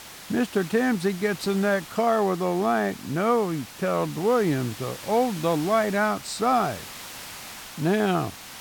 Mr. Timsy gets in that car with a light. No, he told William to hold the light outside. Now,